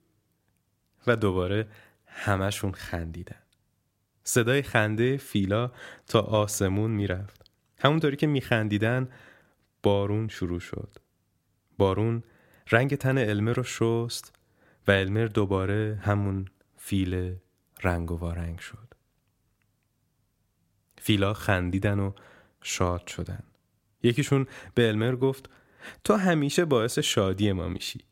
و دوباره همشون خندیدن صدای خنده فیلا تا آسمون میرفت همونطوری که میخندیدن بارون شروع شد بارون رنگ تن علمه رو شست و المر دوباره همون فیل رنگ رنگ شد فیلا خندیدن و شاد شدن یکیشون به المر گفت تو همیشه باعث شادی ما میشی